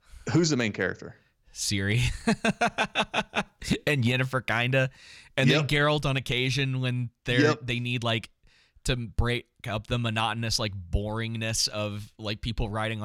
Who's the main character? Siri and jennifer kinda, and yep. then Geralt on occasion when they're yep. they need like to break up the monotonous, like boringness of like people riding